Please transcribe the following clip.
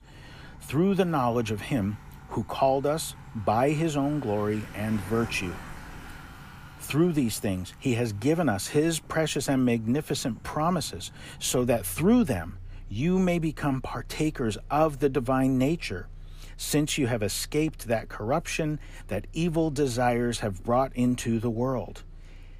Through the knowledge of Him who called us by His own glory and virtue. Through these things, He has given us His precious and magnificent promises, so that through them you may become partakers of the divine nature, since you have escaped that corruption that evil desires have brought into the world.